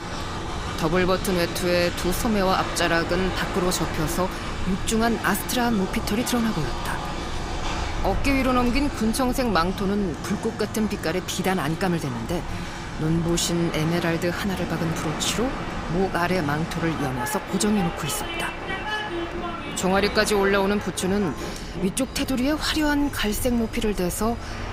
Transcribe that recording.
더블 버튼 외투의두 소매와 앞자락은 밖으로 접혀서 육중한 아스트라한 모피털이 드러나 보였다. 어깨 위로 넘긴 군청색 망토는 불꽃 같은 빛깔에 비단 안감을 댔는데 눈보신 에메랄드 하나를 박은 브로치로 목 아래 망토를 여며서 고정해놓고 있었다. 종아리까지 올라오는 부츠는 위쪽 테두리에 화려한 갈색 모피를 대서